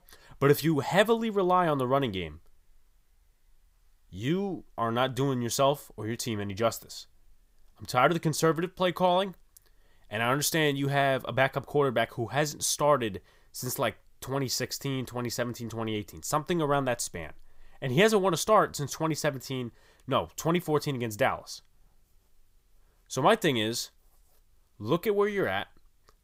but if you heavily rely on the running game, you are not doing yourself or your team any justice. I'm tired of the conservative play calling, and I understand you have a backup quarterback who hasn't started since like 2016, 2017, 2018, something around that span. And he hasn't won a start since 2017, no, 2014 against Dallas. So, my thing is, look at where you're at